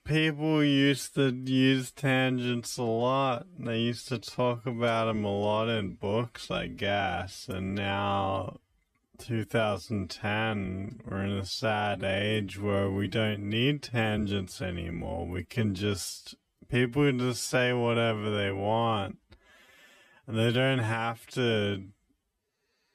people used to use tangents a lot, and they used to talk about them a lot in books, I guess, and now, 2010, we're in a sad age where we don't need tangents anymore, we can just, people can just say whatever they want, and they don't have to